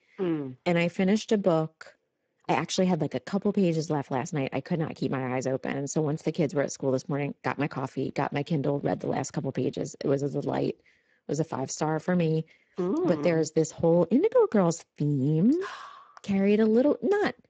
Mm. And I finished a book. I actually had like a couple pages left last night. I could not keep my eyes open. So once the kids were at school this morning, got my coffee, got my Kindle, read the last couple of pages. It was a delight. It was a five star for me. Mm. But there's this whole Indigo Girls theme carried a little not